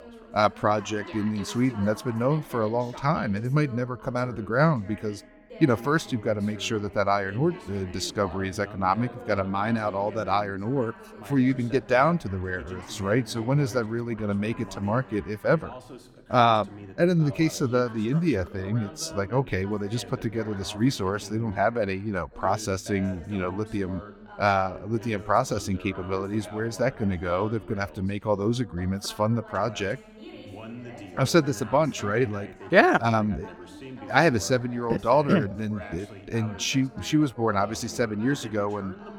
uh, project in, in Sweden. That's been known for a long time and it might never come out of the ground because, you know, first you've got to make sure that that iron ore the discovery is economic. You've got to mine out all that iron ore before you even get down to the rare earths. Right. So when is that really going to make it to market? If ever, uh, and in the case of the, the India thing, it's like okay, well they just put together this resource. They don't have any, you know, processing, you know, lithium uh, lithium processing capabilities. Where is that going to go? They're going to have to make all those agreements, fund the project. I've said this a bunch, right? Like, yeah, um, I have a seven year old daughter, yeah. and then it, and she she was born obviously seven years ago when